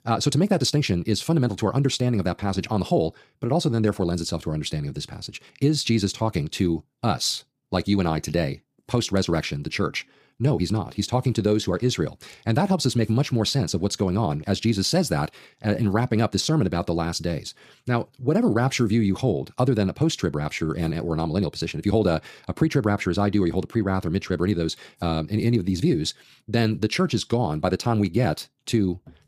uh, so, to make that distinction is fundamental to our understanding of that passage on the whole, but it also then therefore lends itself to our understanding of this passage. Is Jesus talking to us, like you and I today, post resurrection, the church? No, he's not. He's talking to those who are Israel. And that helps us make much more sense of what's going on as Jesus says that in wrapping up this sermon about the last days. Now, whatever rapture view you hold other than a post-trib rapture and or a non-millennial position if you hold a a pre-trib rapture as I do or you hold a pre-rath or mid-trib or any of those um, any, any of these views then the church is gone by the time we get to uh,